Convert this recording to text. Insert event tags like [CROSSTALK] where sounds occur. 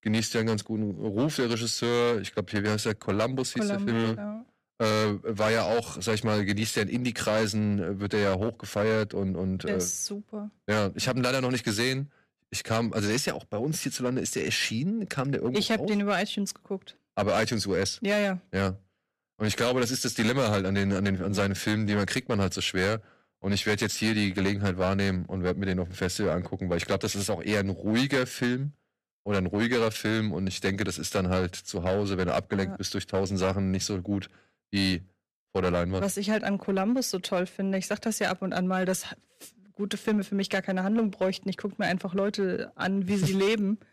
genießt ja einen ganz guten Ruf, der Regisseur. Ich glaube, wie heißt der? Columbus, Columbus hieß der Film. Ja. Äh, war ja auch, sag ich mal, genießt ja in Indie-Kreisen, wird er ja hochgefeiert. und, und das äh, ist super. Ja, ich habe ihn leider noch nicht gesehen. Ich kam, also der ist ja auch bei uns hierzulande, ist der erschienen? Kam der irgendwo? Ich habe den über iTunes geguckt. Aber iTunes US? Ja, ja. Ja. Und ich glaube, das ist das Dilemma halt an den, an den an seinen Filmen, die man kriegt man halt so schwer. Und ich werde jetzt hier die Gelegenheit wahrnehmen und werde mir den auf dem Festival angucken, weil ich glaube, das ist auch eher ein ruhiger Film oder ein ruhigerer Film. Und ich denke, das ist dann halt zu Hause, wenn du abgelenkt ja. bist durch tausend Sachen nicht so gut wie vor der Leinwand. Was ich halt an Columbus so toll finde, ich sage das ja ab und an mal, dass gute Filme für mich gar keine Handlung bräuchten. Ich gucke mir einfach Leute an, wie sie [LAUGHS] leben.